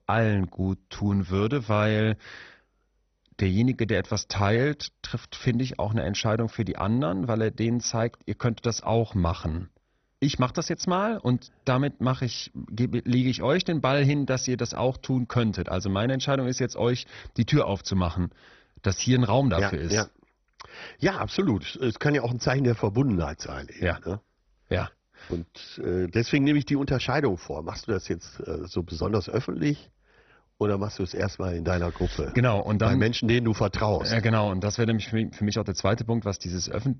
allen gut tun würde, weil Derjenige, der etwas teilt, trifft, finde ich, auch eine Entscheidung für die anderen, weil er denen zeigt, ihr könnt das auch machen. Ich mache das jetzt mal und damit ich, gebe, lege ich euch den Ball hin, dass ihr das auch tun könntet. Also meine Entscheidung ist jetzt, euch die Tür aufzumachen, dass hier ein Raum dafür ja, ist. Ja. ja, absolut. Es kann ja auch ein Zeichen der Verbundenheit sein. Eben, ja. Ne? Ja. Und äh, deswegen nehme ich die Unterscheidung vor. Machst du das jetzt äh, so besonders öffentlich? Oder machst du es erstmal in deiner Gruppe? Genau, und dann. Bei Menschen, denen du vertraust. Ja, genau. Und das wäre nämlich für mich auch der zweite Punkt, was, dieses Öffn-